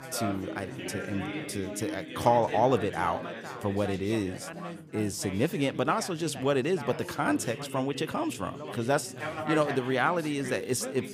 to I, to to to call all of it out for what it is is significant but not also just what it is but the context from which it comes from because that's you know the reality is that it's, if